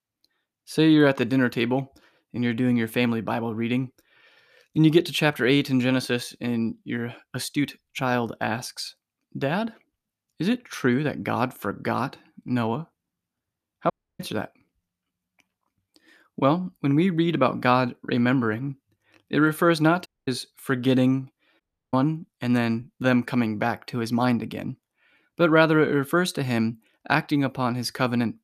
Say you're at the dinner table and you're doing your family Bible reading, and you get to chapter eight in Genesis and your astute child asks, Dad, is it true that God forgot Noah? How answer that? Well, when we read about God remembering, it refers not to his forgetting someone and then them coming back to his mind again, but rather it refers to him acting upon his covenant